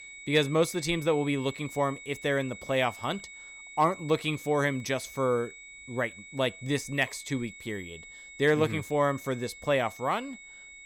because most of the teams that will be looking for him if they're in the playoff hunt aren't looking for him just for right like this next two week period. They're mm-hmm. looking for him for this playoff run,